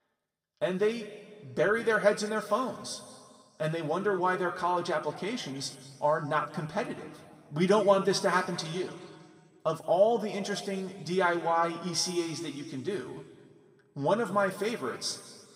And they bury their heads in their phones and they wonder why their college applications are not competitive. We don't want this to happen to you. Of all the interesting DIY ECAs that you can do, one of my favorites